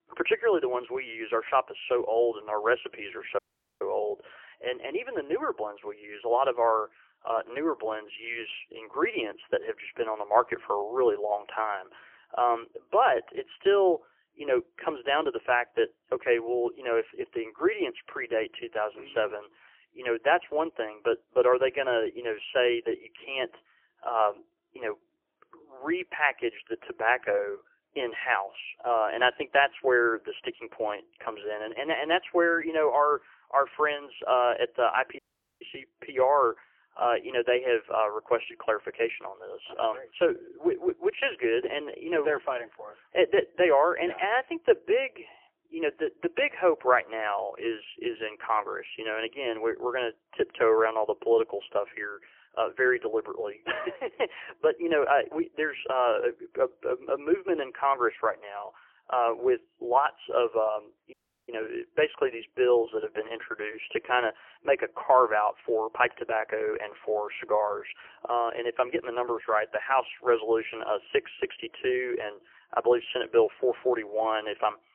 particularly the ones we use. Our shop is so old, and our recipes are so old, and and even the newer blends we use, a lot of our uh, newer blends use ingredients that have just been on the market for a really long time. Um, but it still, you know, comes down to the fact that okay, well, you know, if, if the ingredients predate two thousand seven, mm. you know, that's one thing. But but are they gonna, you know, say that you can't, um, you know, repackage the tobacco? In house, uh, and I think that's where the sticking point comes in, and and, and that's where you know our our friends uh, at the IPCPR, uh, you know, they have uh, requested clarification on this. That's um, so, w- w- which is good, and you know, but they're fighting for us. Th- they are, and yeah. and I think the big, you know, the the big hope right now is is in Congress. You know, and again, we're we're gonna tiptoe around all the political stuff here. Uh, very deliberately but you know I, we, there's uh, a, a, a movement in congress right now uh, with lots of um, you know basically these bills that have been introduced to kind of make a carve out for pipe tobacco and for cigars uh, and if i'm getting the numbers right the house resolution uh, 662 and i believe senate bill 441 if i'm